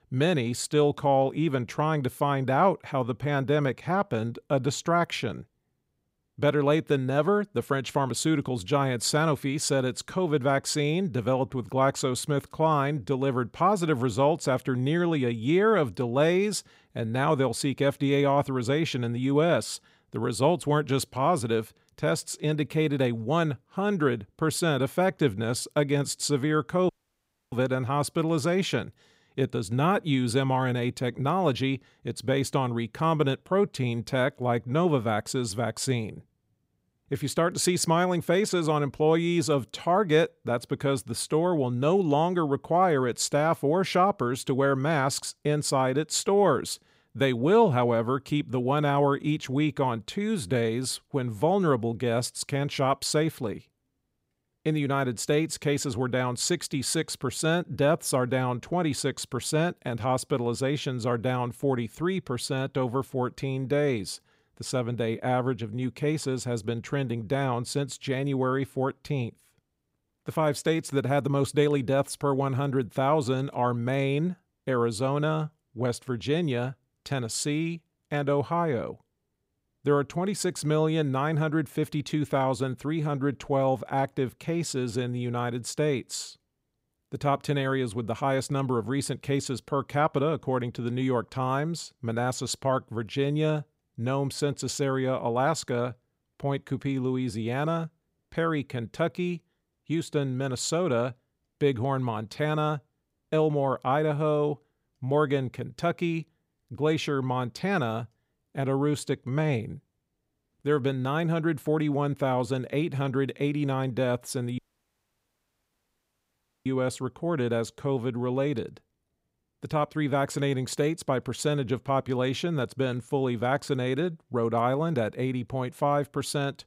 Many still call even trying to find out how the pandemic happened a distraction. Better late than never, the French pharmaceuticals giant Sanofi said its COVID vaccine, developed with GlaxoSmithKline, delivered positive results after nearly a year of delays, and now they'll seek FDA authorization in the U.S. The results weren't just positive. Tests indicated a 100% effectiveness against severe COVID and hospitalization. It does not use mRNA technology, it's based on recombinant protein tech like Novavax's vaccine. If you start to see smiling faces on employees of Target, that's because the store will no longer require its staff or shoppers to wear masks inside its stores. They will, however, keep the one hour each week on Tuesdays when vulnerable guests can shop safely. In the United States, cases were down 66%, deaths are down 26%, and hospitalizations are down 43% over 14 days. The 7-day average of new cases has been trending down since January 14th. The 5 states that had the most daily deaths per 100,000 are Maine, Arizona, West Virginia, Tennessee, and Ohio. There are 26,952,312 active cases in the United States. The top 10 areas with the highest number of recent cases per capita, according to the New York Times, Manassas Park, Virginia, Nome Census Area, Alaska, Point Coupee, Louisiana, Perry, Kentucky, Houston, Minnesota, Bighorn, Montana, Elmore, Idaho, Morgan, Kentucky, Glacier, Montana, and Aroostook, Maine. There have been 941,889 deaths in the U.S. recorded as COVID related. The top 3 vaccinating states by percentage of population that's been fully vaccinated, Rhode Island at